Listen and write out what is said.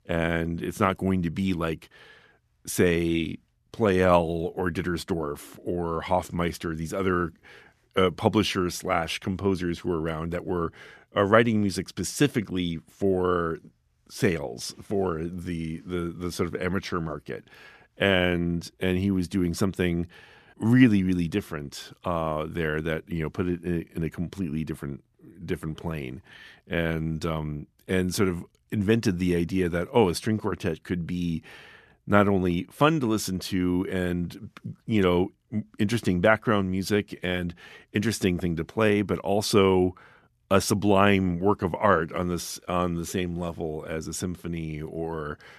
and it's not going to be like, say, l or Dittersdorf or Hoffmeister; these other uh, publishers/slash composers who were around that were uh, writing music specifically for sales for the, the the sort of amateur market, and and he was doing something really really different uh, there that you know put it in, in a completely different different plane, and um, and sort of invented the idea that oh a string quartet could be not only fun to listen to and you know interesting background music and interesting thing to play but also a sublime work of art on this on the same level as a symphony or